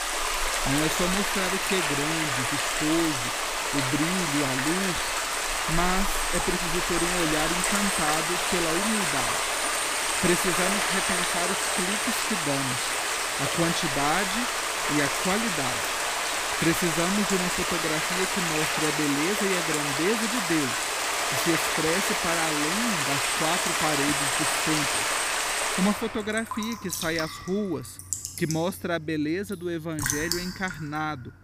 Não é só mostrar o que é grande, vistoso, o brilho, a luz. Mas é preciso ter um olhar encantado pela humildade. Precisamos repensar os cliques que damos, a quantidade e a qualidade. Precisamos de uma fotografia que mostre a beleza e a grandeza de Deus, que se expresse para além das quatro paredes dos templos. Uma fotografia que saia às ruas, que mostre a beleza do Evangelho encarnado.